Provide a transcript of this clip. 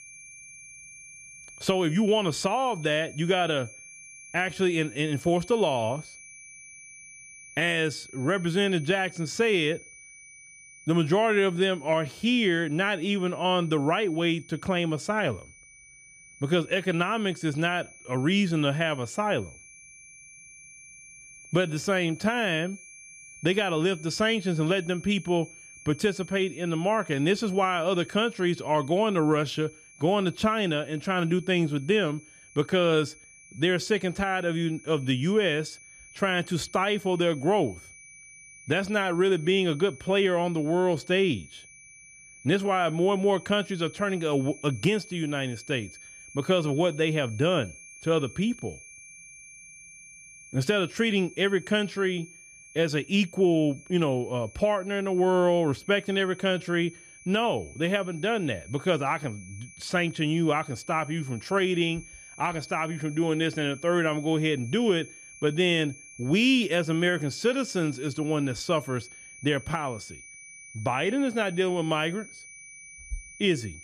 So if you want to solve that, you got to actually in, in enforce the laws. As Representative Jackson said, the majority of them are here, not even on the right way to claim asylum. Because economics is not a reason to have asylum. But at the same time, they gotta lift the sanctions and let them people participate in the market. And this is why other countries are going to Russia, going to China, and trying to do things with them, because they're sick and tired of you of the US trying to stifle their growth. that's not really being a good player on the world stage. and that's why more and more countries are turning a w- against the united states because of what they have done to other people. instead of treating every country as an equal, you know, a partner in the world, respecting every country, no, they haven't done that. because i can d- sanction you. i can stop you from trading. i can stop you from doing this. and the third, i'm going to go ahead and do it. but then, we as American citizens is the one that suffers their policy. Biden is not dealing with migrants, is he?